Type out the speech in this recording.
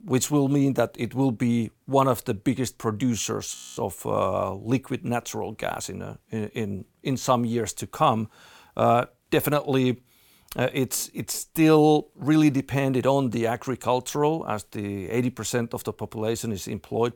which will mean that it will be one of the biggest producers of uh, liquid natural gas in, a, in, in some years to come. Uh, definitely, uh, it's it's still really dependent on the agricultural, as the eighty percent of the population is